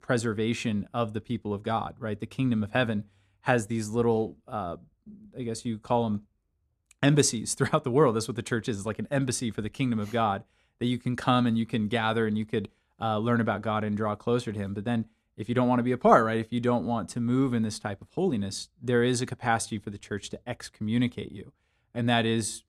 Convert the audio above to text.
preservation of the people of god right the kingdom of heaven has these little, uh, I guess you call them embassies throughout the world. That's what the church is. It's like an embassy for the kingdom of God that you can come and you can gather and you could uh, learn about God and draw closer to him. But then if you don't want to be a part, right? If you don't want to move in this type of holiness, there is a capacity for the church to excommunicate you. And that is uh,